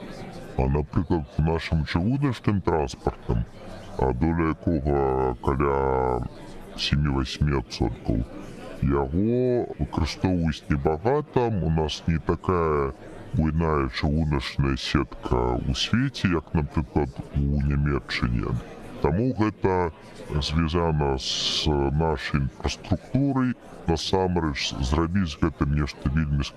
а напрыклад нашим чыгуначным транспартам а доля якога каля 7- восьсоткаў яго выкарыстоўваюць небагатам у нас не такая буйная чыгуначная сетка ў свеце як напрыклад у немершыні. Тому гэта звязана з нашай інфраструктурай насамрэч зрабіць з гэтым нешта вельмі